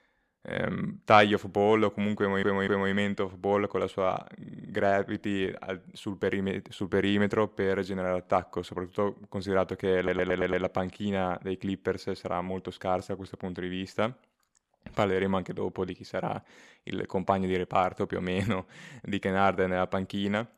Ehm, taglio off-ball o comunque movimento off-ball con la sua gravity al, sul, perimet- sul perimetro per generare attacco soprattutto considerato che la panchina dei clippers sarà molto scarsa a questo punto di vista parleremo anche dopo di chi sarà il compagno di reparto più o meno di Kenard nella panchina